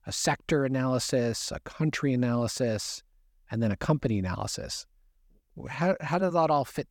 a sector analysis, a country analysis, and then a company analysis. How, how does that all fit